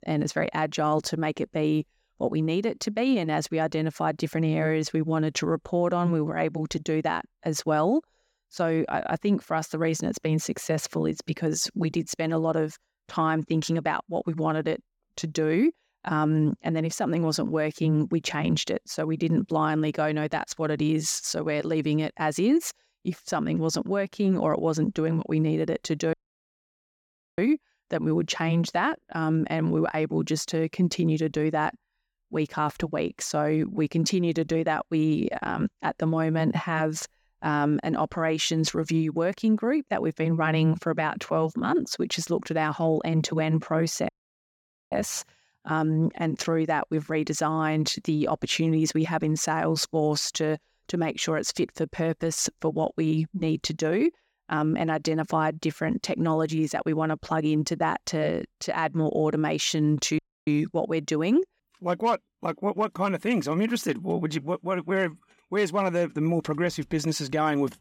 and it's very agile to make it be what we need it to be. And as we identified different areas we wanted to report on, we were able to do that as well. So I, I think for us, the reason it's been successful is because we did spend a lot of time thinking about what we wanted it to do. Um, and then, if something wasn't working, we changed it. So, we didn't blindly go, No, that's what it is. So, we're leaving it as is. If something wasn't working or it wasn't doing what we needed it to do, then we would change that. Um, and we were able just to continue to do that week after week. So, we continue to do that. We um, at the moment have um, an operations review working group that we've been running for about 12 months, which has looked at our whole end to end process. Um, and through that, we've redesigned the opportunities we have in Salesforce to to make sure it's fit for purpose for what we need to do, um, and identified different technologies that we want to plug into that to, to add more automation to what we're doing. Like what? Like what? What kind of things? I'm interested. What would you, what, what, where where's one of the the more progressive businesses going with